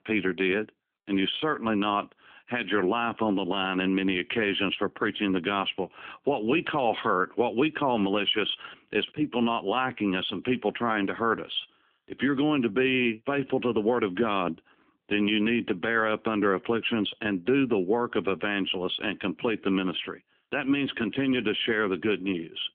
Peter did. And you certainly not had your life on the line in many occasions for preaching the gospel. What we call hurt, what we call malicious is people not liking us and people trying to hurt us. If you're going to be faithful to the word of God, then you need to bear up under afflictions and do the work of evangelists and complete the ministry. That means continue to share the good news.